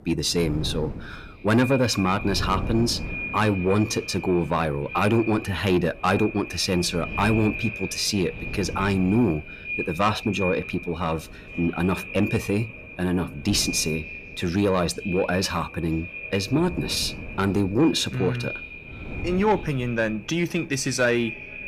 be the same. So Whenever this madness happens, I want it to go viral. I don't want to hide it. I don't want to censor it. I want people to see it because I know that the vast majority of people have enough empathy and enough decency to realize that what is happening is madness and they won't support mm. it. In your opinion, then, do you think this is a